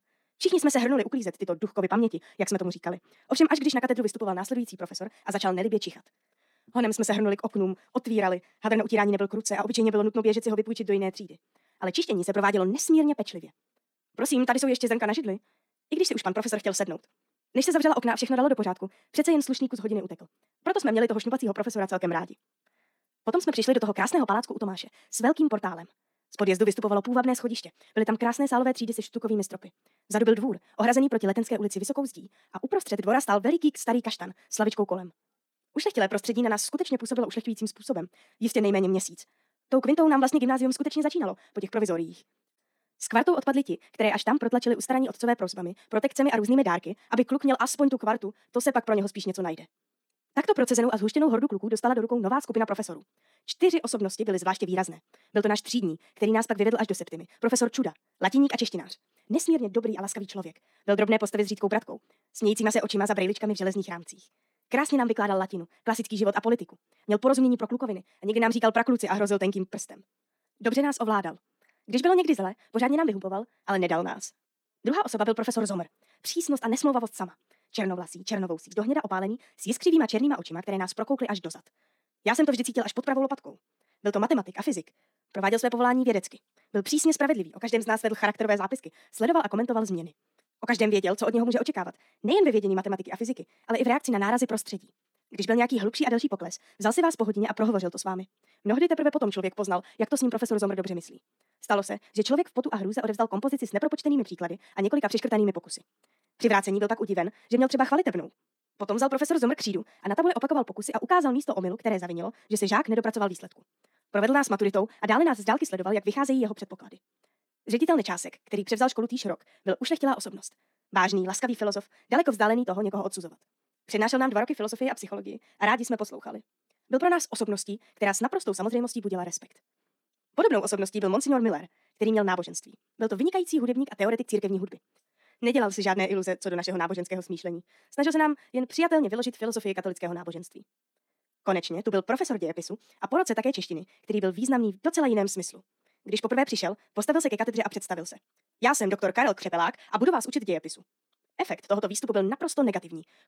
Všichni jsme se hrnuli uklízet tyto duchkovy paměti, jak jsme tomu říkali. Ovšem, až když na katedru vystupoval následující profesor a začal nelibě čichat. Honem jsme se hrnuli k oknům, otvírali, hadr na utírání nebyl kruce a obyčejně bylo nutno běžet si ho vypůjčit do jiné třídy. Ale čištění se provádělo nesmírně pečlivě. Prosím, tady jsou ještě zrnka na židli. I když si už pan profesor chtěl sednout. Než se zavřela okna a všechno dalo do pořádku, přece jen slušný z hodiny utekl. Proto jsme měli toho šňupacího profesora celkem rádi. Potom jsme přišli do toho krásného palácku u Tomáše s velkým portálem. Z podjezdu vystupovalo půvabné schodiště. Byly tam krásné sálové třídy se štukovými stropy. Zadubil byl dvůr, ohrazený proti letenské ulici Vysokou zdí a uprostřed dvora stál veliký starý kaštan s lavičkou kolem. Ušlechtilé prostředí na nás skutečně působilo ušlechťujícím způsobem, jistě nejméně měsíc. Tou kvintou nám vlastně gymnázium skutečně začínalo po těch provizoriích. S kvartou odpadli ti, které až tam protlačili ustaraní otcové prozbami, protekcemi a různými dárky, aby kluk měl aspoň tu kvartu, to se pak pro něho spíš něco najde. Takto procezenou a zhuštěnou hordu kluků dostala do rukou nová skupina profesorů. Čtyři osobnosti byly zvláště výrazné. Byl to náš třídní, který nás pak vyvedl až do septimy. Profesor Čuda, latiník a češtinář. Nesmírně dobrý a laskavý člověk byl drobné postavy s řídkou pratkou, smějícíma se očima za brejličkami v železných rámcích. Krásně nám vykládal latinu, klasický život a politiku. Měl porozumění pro klukoviny a někdy nám říkal prakluci a hrozil tenkým prstem. Dobře nás ovládal. Když bylo někdy zle, pořádně nám vyhuboval, ale nedal nás. Druhá osoba byl profesor Zomr. Přísnost a nesmlouvavost sama. Černovlasí, do dohněda opálený s jiskřivýma černýma očima, které nás prokoukly až dozad. Já jsem to vždy cítil až pod pravou lopatkou. Byl to matematik a fyzik. Prováděl své povolání vědecky. Byl přísně spravedlivý, o každém z nás vedl charakterové zápisky, sledoval a komentoval změny. O každém věděl, co od něho může očekávat, nejen ve vědění matematiky a fyziky, ale i v reakci na nárazy prostředí. Když byl nějaký hlubší a delší pokles, vzal si vás po hodině a prohovořil to s vámi. Mnohdy teprve potom člověk poznal, jak to s ním profesor Zomr dobře myslí. Stalo se, že člověk v potu a hrůze odevzdal kompozici s nepropočtenými příklady a několika přeškrtanými pokusy. Při vrácení byl pak udiven, že měl třeba chvalitebnou, Potom vzal profesor Zomr křídu a na tabuli opakoval pokusy a ukázal místo omylu, které zavinilo, že se žák nedopracoval výsledku. Provedl nás maturitou a dále nás z dálky sledoval, jak vycházejí jeho předpoklady. Ředitel Nečásek, který převzal školu týž rok, byl ušlechtilá osobnost. Vážný, laskavý filozof, daleko vzdálený toho někoho odsuzovat. Přednášel nám dva roky filosofie a psychologii a rádi jsme poslouchali. Byl pro nás osobností, která s naprostou samozřejmostí budila respekt. Podobnou osobností byl Monsignor Miller, který měl náboženství. Byl to vynikající hudebník a teoretik církevní hudby. Nedělal si žádné iluze co do našeho náboženského smýšlení. Snažil se nám jen přijatelně vyložit filozofii katolického náboženství. Konečně tu byl profesor dějepisu a po roce také češtiny. Který byl významný v docela jiném smyslu. Když poprvé přišel, postavil se ke katedře a představil se. Já jsem doktor Karel Křepelák a budu vás učit dějepisu. Efekt tohoto výstupu byl naprosto negativní.